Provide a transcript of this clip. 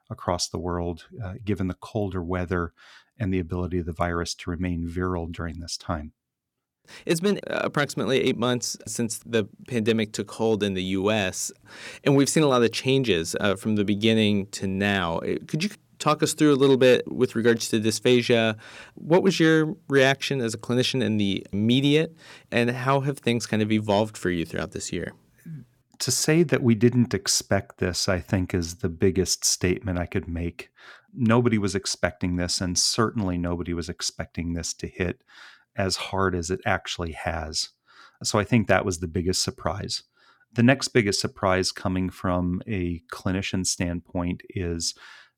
across the world, uh, given the colder weather and the ability of the virus to remain virile during this time. It's been uh, approximately eight months since the pandemic took hold in the US, and we've seen a lot of changes uh, from the beginning to now. Could you? Talk us through a little bit with regards to dysphagia. What was your reaction as a clinician in the immediate, and how have things kind of evolved for you throughout this year? To say that we didn't expect this, I think, is the biggest statement I could make. Nobody was expecting this, and certainly nobody was expecting this to hit as hard as it actually has. So I think that was the biggest surprise. The next biggest surprise, coming from a clinician standpoint, is